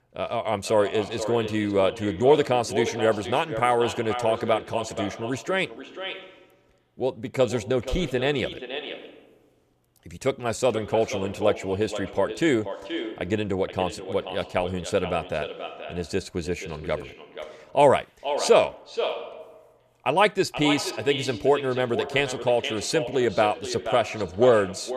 Uh, I'm sorry, is, is going to, uh, to ignore the Constitution. Whoever's not in power is going to talk about constitutional restraint. Well, because there's no teeth in any of it. If you took my Southern cultural intellectual history part two, I get into what Const- what uh, Calhoun said about that in his disquisition on government. All right, so. I like this piece. I think it's important to remember that cancel culture is simply about the suppression of words